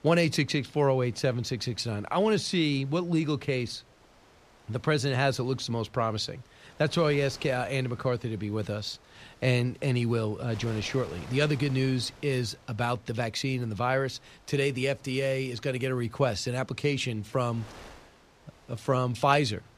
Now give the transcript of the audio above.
1 866 408 7669. I want to see what legal case the president has that looks the most promising. That's why I asked uh, Andy McCarthy to be with us, and, and he will uh, join us shortly. The other good news is about the vaccine and the virus. Today, the FDA is going to get a request, an application from, uh, from Pfizer